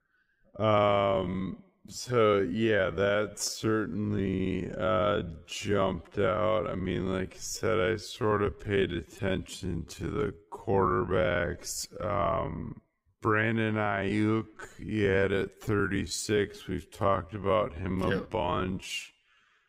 Um, so yeah, that certainly uh, jumped out. I mean, like I said, I sort of paid attention to the quarterbacks. Um, Brandon Ayuk, you had at 36. We've talked about him sure. a bunch.